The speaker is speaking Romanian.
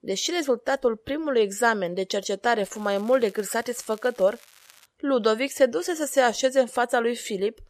Deși rezultatul primului examen de cercetare fu mai mult decât satisfăcător, Ludovic se duse să se așeze în fața lui Filip